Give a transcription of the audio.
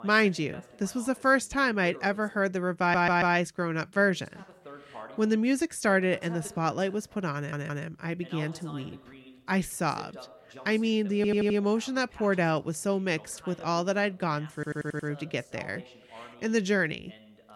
mind you, this was the first time I had ever heard the revised grown up version. When the music started and the spotlight was put on him, I began to weep. I sobbed. I mean, the emotion that poured out was so mixed with all that I'd gone through to get there, and the journey.